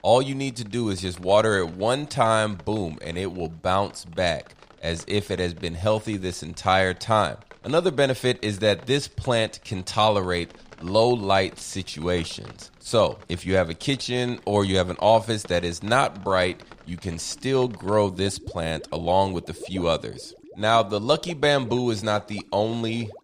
all you need to do is just water it one time, boom, and it will bounce back as if it has been healthy this entire time. Another benefit is that this plant can tolerate low light situations. So if you have a kitchen or you have an office that is not bright, you can still grow this plant along with a few others. Now, the lucky bamboo is not the only